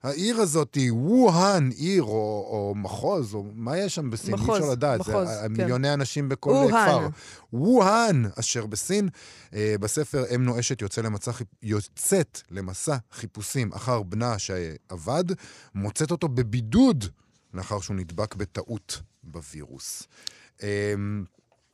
העיר הזאת היא ווהאן עיר או, או מחוז, או מה יש שם בסין? מחוז, שולדע, מחוז, זה, כן. מיליוני אנשים בכל כפר. ווהאן. ווהאן אשר בסין, uh, בספר אם נואשת יוצא למצא, יוצאת למסע חיפושים אחר בנה שאבד, מוצאת אותו בבידוד לאחר שהוא נדבק בטעות בווירוס. Um,